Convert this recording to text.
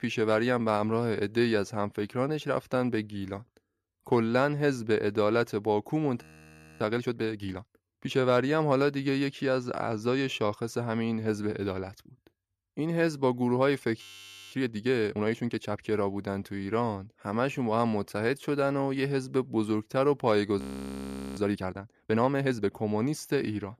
هم به همراه عده‌ای از همفکرانش رفتن به گیلان کلا حزب عدالت باکو منتقل شد به گیلان پیشوری هم حالا دیگه یکی از اعضای شاخص همین حزب عدالت بود این حزب با گروه های فکری دیگه اوناییشون که چپکرا بودن تو ایران همهشون با هم متحد شدن و یه حزب بزرگتر رو پایگذاری کردند به نام حزب کمونیست